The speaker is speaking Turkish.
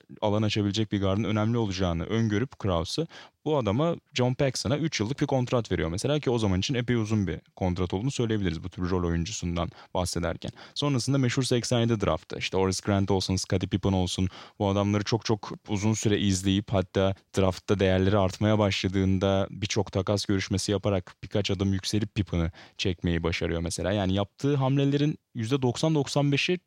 alan açabilecek bir garden önemli olacağını öngörüp Krause bu adama John Paxson'a 3 yıllık bir kontrat veriyor. Mesela ki o zaman için epey uzun bir kontrat olduğunu söyleyebiliriz bu tür rol oyuncusundan bahsederken. Sonrasında meşhur 87 draftı. işte Oris Grant olsun, Scottie Pippen olsun bu adamları çok çok uzun süre izleyip hatta draftta değerleri artmaya başladığında birçok takas görüşmesi yaparak birkaç adım yükselip Pippen'ı çekmeyi başarıyor mesela. Yani yaptığı hamlelerin %90-95'i